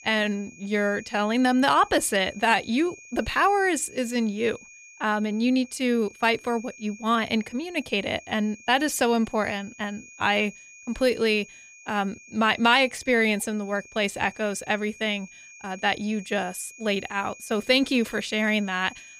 and you're telling them the opposite that you the power is, is in you. Um, and you need to fight for what you want and communicate it, and that is so important. And I completely, um, my my experience in the workplace echoes everything uh, that you just laid out. So thank you for sharing that.